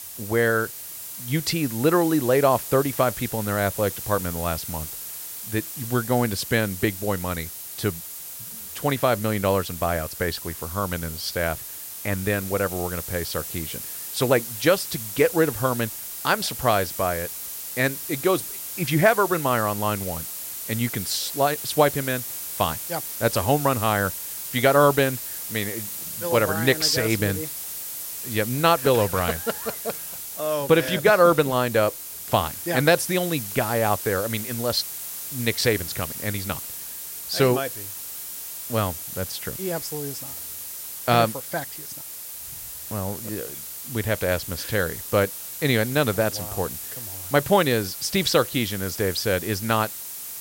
where UT literally laid off 35 people in their athletic department in the last month that you we're going to spend big boy money to $25 million in buyouts, basically, for Herman and his staff. And then whatever we're going to pay Sarkeesian. So, like, just to get rid of Herman, I'm surprised by it. And it goes if you have Urban Meyer on line one and you can sli- swipe him in, fine. Yeah. That's a home run hire. If you got Urban, I mean, Bill whatever, O'Brien, Nick Saban. Yeah, not Bill O'Brien. oh, but man. if you've got Urban lined up, fine. Yeah. And that's the only guy out there, I mean, unless Nick Saban's coming and he's not. So, he might be. Well, that's true. He absolutely is not. Um, for a fact, he is not. Well, we'd have to ask Miss Terry. But anyway, none of that's oh, wow. important. Come on. My point is, Steve Sarkeesian, as Dave said, is not.